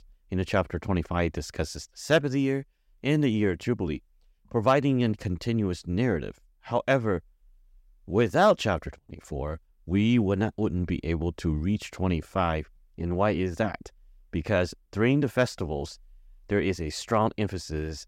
in chapter 25 discusses the sabbath year in the year of Jubilee, providing a continuous narrative. However, without Chapter Twenty Four, we would not wouldn't be able to reach Twenty Five. And why is that? Because during the festivals, there is a strong emphasis